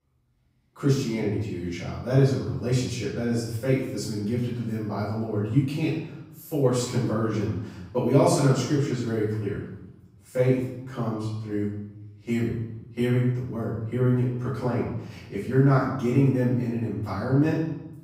Christianity to your child. That is a relationship. That is a faith that's a been gifted to them by the Lord. You can't force conversion. But we also know Scripture is very clear. Faith comes through hearing hearing the word, hearing it proclaimed. If you're not getting them in an environment